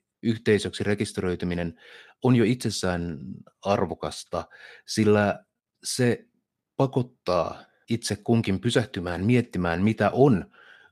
yhteisöksi rekisteröityminen on jo itsessään arvokasta, sillä se pakottaa itse kunkin pysähtymään, miettimään, mitä on